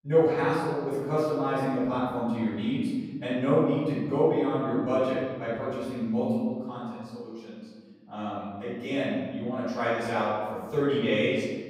no hassle with customizing the platform to your needs and no need to go beyond your budget by purchasing multiple content solutions um, again you want to try this out for 30 days uh,